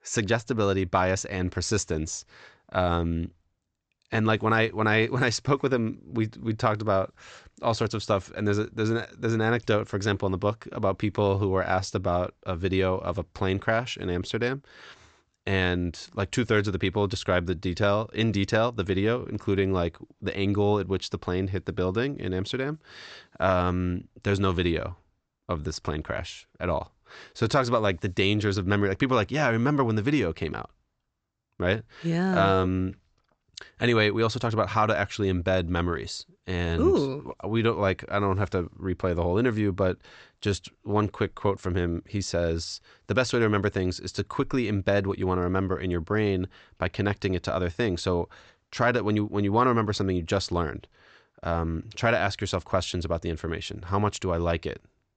suggestibility, bias, and persistence. Um, and like when I when I when I spoke with him, we, we talked about all sorts of stuff. And there's a, there's an, there's an anecdote, for example, in the book about people who were asked about a video of a plane crash in Amsterdam, and like two thirds of the people described the detail in detail the video, including like the angle at which the plane hit the building in Amsterdam. Um, there's no video of this plane crash at all. So it talks about like the dangers of memory. Like people are like, yeah, I remember when the video came out, right? Yeah. Um, Anyway, we also talked about how to actually embed memories, and Ooh. we don't like. I don't have to replay the whole interview, but just one quick quote from him. He says the best way to remember things is to quickly embed what you want to remember in your brain by connecting it to other things. So, try to when you when you want to remember something you just learned, um, try to ask yourself questions about the information. How much do I like it?